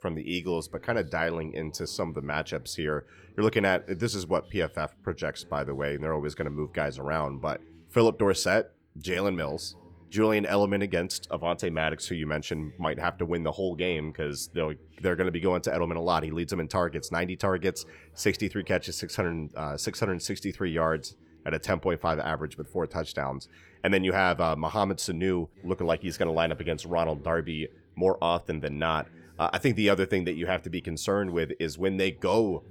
from the Eagles but kind of dialing into some of the matchups here you're looking at this is what PFF projects by the way and they're always going to move guys around but Philip Dorset Jalen Mills Julian Edelman against Avante Maddox who you mentioned might have to win the whole game because they' they're going to be going to Edelman a lot he leads them in targets 90 targets 63 catches 600, uh, 663 yards at a 10.5 average with four touchdowns and then you have uh, muhammad Sanu looking like he's going to line up against Ronald Darby more often than not uh, I think the other thing that you have to be concerned with is when they go